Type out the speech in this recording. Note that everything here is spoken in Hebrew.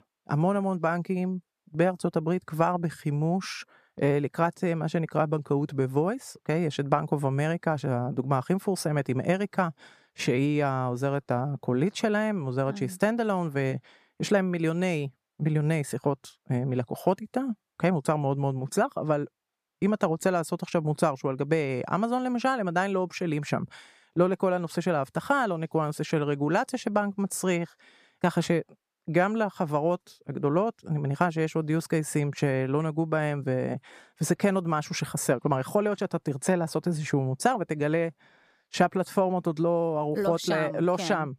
המון המון בנקים בארצות הברית כבר בחימוש אה, לקראת מה שנקרא בנקאות בבוייס אוקיי? יש את בנק אוף אמריקה שהדוגמה הכי מפורסמת עם אריקה שהיא העוזרת הקולית שלהם עוזרת אה. שהיא סטנדלון, ויש להם מיליוני. מיליוני שיחות מלקוחות איתה, כן, okay, מוצר מאוד מאוד מוצלח, אבל אם אתה רוצה לעשות עכשיו מוצר שהוא על גבי אמזון למשל, הם עדיין לא בשלים שם. לא לכל הנושא של האבטחה, לא לכל הנושא של רגולציה שבנק מצריך. ככה שגם לחברות הגדולות, אני מניחה שיש עוד דיוס קייסים שלא נגעו בהם, ו... וזה כן עוד משהו שחסר. כלומר, יכול להיות שאתה תרצה לעשות איזשהו מוצר ותגלה... שהפלטפורמות עוד לא ערוכות, לא שם לא שם,